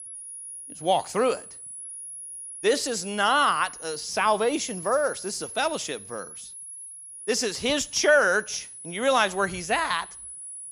You just walk through it. This is not a salvation verse, this is a fellowship verse. This is his church, and you realize where he's at.